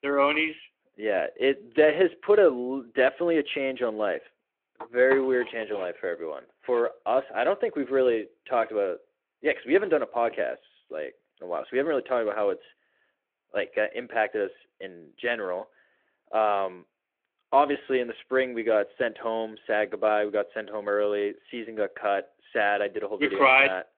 the Ronies. Yeah, it that has put a definitely a change on life. Very weird change in life for everyone. For us, I don't think we've really talked about yeah, because we haven't done a podcast like in a while, so we haven't really talked about how it's like uh, impacted us in general. Um Obviously, in the spring, we got sent home, sad goodbye. We got sent home early. Season got cut. Sad. I did a whole video cried. on that. We, we